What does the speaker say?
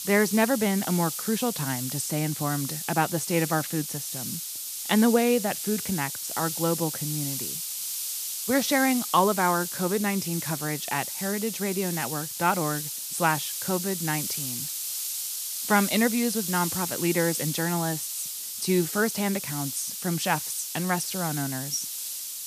There's never been a more crucial time to stay informed about the state of our food system and the way that food connects our global community. We're sharing all of our COVID-19 coverage at heritageradionetwork.org/COVID-19, from interviews with nonprofit leaders and journalists to first-hand accounts from chefs and restaurant owners,